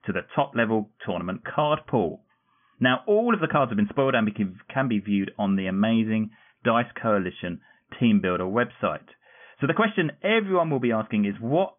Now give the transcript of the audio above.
to the top level tournament card pool. Now, all of the cards have been spoiled and can be viewed on the amazing Dice Coalition team builder website. So, the question everyone will be asking is what